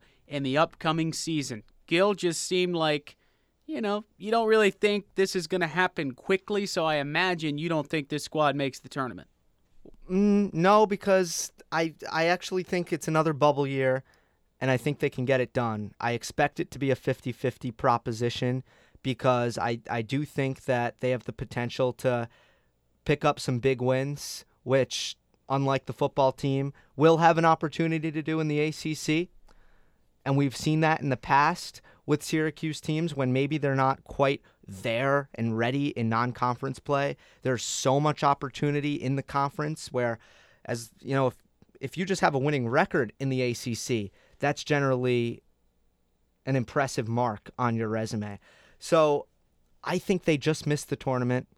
in the upcoming season. Gil, just seemed like, you know, you don't really think this is going to happen quickly, so I imagine you don't think this squad makes the tournament. Mm, no, because I I actually think it's another bubble year. And I think they can get it done. I expect it to be a 50 50 proposition because I, I do think that they have the potential to pick up some big wins, which, unlike the football team, will have an opportunity to do in the ACC. And we've seen that in the past with Syracuse teams when maybe they're not quite there and ready in non conference play. There's so much opportunity in the conference where, as you know, if, if you just have a winning record in the ACC, that's generally an impressive mark on your resume so i think they just missed the tournament